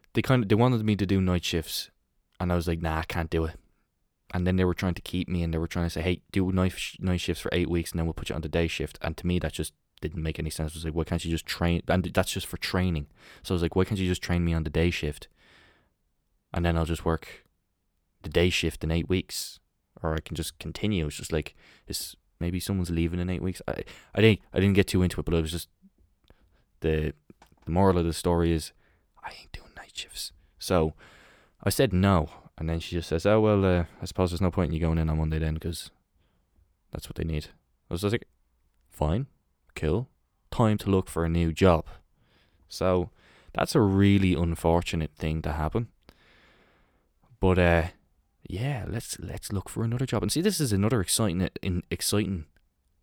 They, kind of, they wanted me to do night shifts and I was like, nah, I can't do it. And then they were trying to keep me and they were trying to say, hey, do night, sh- night shifts for eight weeks and then we'll put you on the day shift. And to me, that just didn't make any sense. I was like, why can't you just train? And that's just for training. So I was like, why can't you just train me on the day shift? And then I'll just work the day shift in eight weeks or I can just continue. It's just like, it's, maybe someone's leaving in eight weeks. I I didn't, I didn't get too into it, but it was just, the, the moral of the story is, I ain't doing, so, I said no, and then she just says, "Oh well, uh, I suppose there's no point in you going in on Monday then, because that's what they need." I was just like, "Fine, cool, time to look for a new job." So that's a really unfortunate thing to happen, but uh, yeah, let's let's look for another job and see. This is another exciting in exciting